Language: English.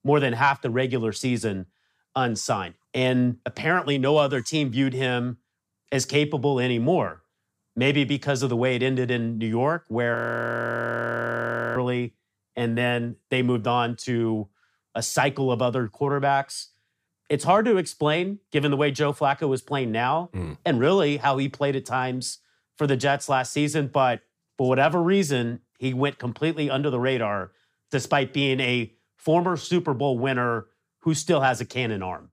more than half the regular season unsigned. And apparently, no other team viewed him as capable anymore. Maybe because of the way it ended in New York, where early and then they moved on to a cycle of other quarterbacks it's hard to explain given the way joe flacco was playing now mm. and really how he played at times for the jets last season but for whatever reason he went completely under the radar despite being a former super bowl winner who still has a cannon arm